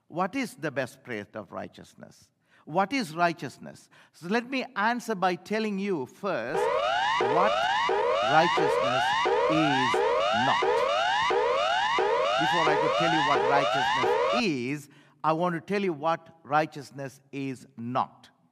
what is the best breastplate of righteousness? What is righteousness? So let me answer by telling you first what righteousness is not. Before I could tell you what righteousness is, I want to tell you what righteousness is not.